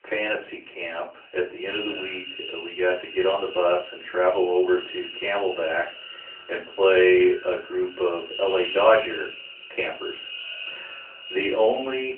Fantasy Camp, at the end of the week, we got to get on the bus and travel over to Camelback and play a group of LA Dodger campers. The only